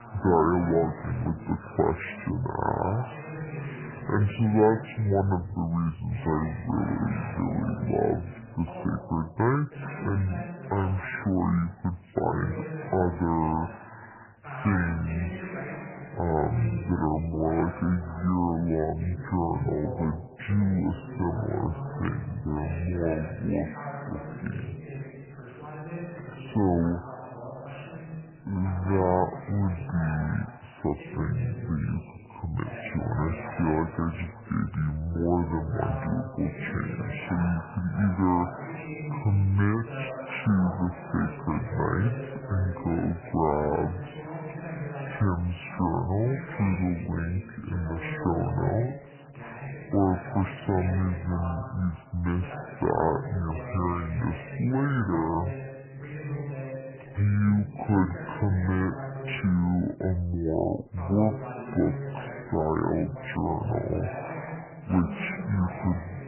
dialoguing with the question asked and so that's one of the reasons i really really love the sacred nights and i'm sure you could find other Things um, that are more like a year-long journal that do a similar thing—they're more workbooky. So that would be something that you could commit to. And I feel like I just gave you more than one doable change. So you could either commit to the Sacred Nights and go grab Kim's journal through the link in the show notes, or for some reason you've missed that and you're hearing this later, you could commit to a more workbook-style journal, which you could.